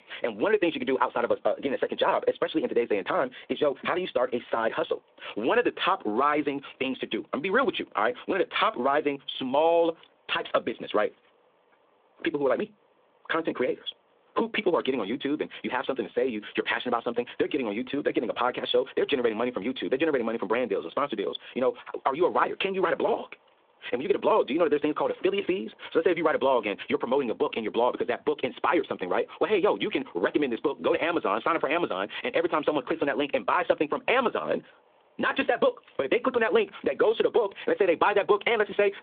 And one of the things you could do outside of us uh, getting a second job, especially in today's day and time, is yo, how do you start a side hustle? One of the top rising things to do. I'm gonna be real with you, all right? One of the top rising small types of business, right? People who are like me, content creators. Who people who are getting on YouTube and you have something to say, you, you're passionate about something, they're getting on YouTube, they're getting a podcast show, they're generating money from YouTube, they're generating money from brand deals and sponsor deals. You know, are you a writer? Can you write a blog? And when you get a blog, do you know that there's things called affiliate fees? So let's say if you write a blog and you're promoting a book in your blog because that book inspired something, right? Well, hey, yo, you can recommend this book, go to Amazon, sign up for Amazon, and every time someone clicks on that link and buys something from Amazon, not just that book but if they click on that link that goes to the book and let's say they buy that book and let's just say